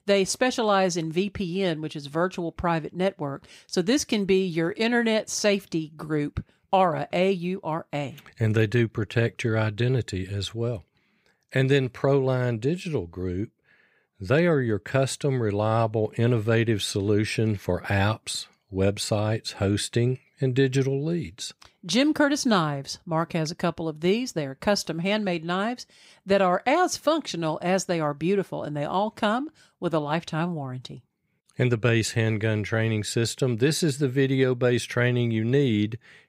They specialize in VPN which is virtual private network. So this can be your internet safety group, Aura A U R A. And they do protect your identity as well. And then Proline Digital Group, they are your custom, reliable, innovative solution for apps, websites, hosting, and digital leads. Jim Curtis knives. Mark has a couple of these. They are custom handmade knives that are as functional as they are beautiful, and they all come with a lifetime warranty. And the base handgun training system. This is the video based training you need